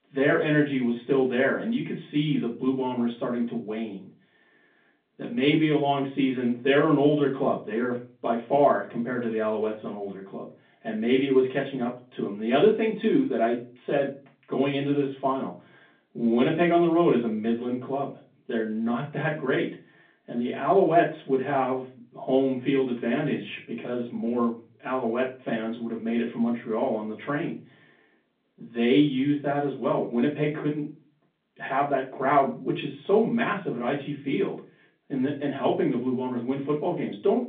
their energy was still there. And you could see the Blue Bombers starting to wane. That may be a long season. They're an older club. They are by far, compared to the Alouettes, an older club. And maybe it was catching up to him. The other thing, too, that I said going into this final Winnipeg on the road is a Midland club. They're not that great. And the Alouettes would have home field advantage because more Alouette fans would have made it from Montreal on the train. They use that as well. Winnipeg couldn't have that crowd, which is so massive at IG Field. And helping the Blue Bombers win football games. Don't